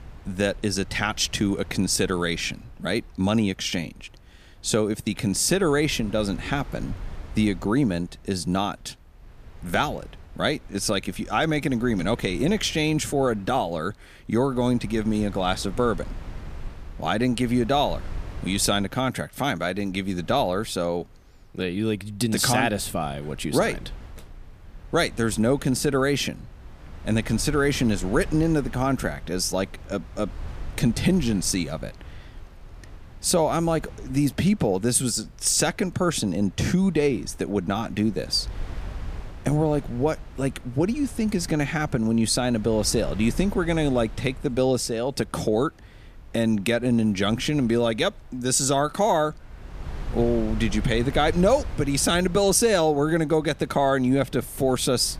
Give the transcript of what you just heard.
that is attached to a consideration, right Money exchanged. So if the consideration doesn't happen, the agreement is not valid, right It's like if you I make an agreement okay, in exchange for a dollar, you're going to give me a glass of bourbon. Well I didn't give you a dollar. Well you signed a contract fine but I didn't give you the dollar so yeah, you like didn't satisfy contract. what you right. signed. right. right. There's no consideration. And the consideration is written into the contract as like a, a contingency of it. So I'm like, these people, this was the second person in two days that would not do this. And we're like, what like, what do you think is gonna happen when you sign a bill of sale? Do you think we're gonna like take the bill of sale to court and get an injunction and be like, Yep, this is our car? Oh, did you pay the guy? Nope, but he signed a bill of sale. We're gonna go get the car and you have to force us